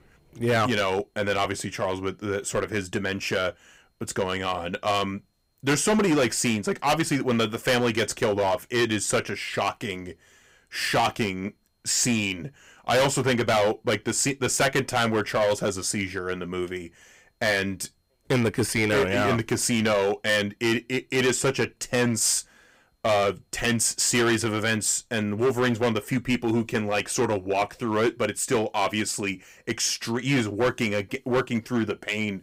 yeah you know and then obviously Charles with the, sort of his dementia what's going on um there's so many like scenes like obviously when the, the family gets killed off it is such a shocking shocking scene. I also think about like the se- the second time where Charles has a seizure in the movie and in the casino it, yeah. in the casino and it, it it is such a tense uh tense series of events and Wolverine's one of the few people who can like sort of walk through it but it's still obviously extreme is working working through the pain